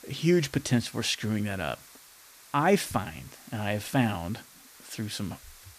huge potential for screwing that up. I find, and I have found through some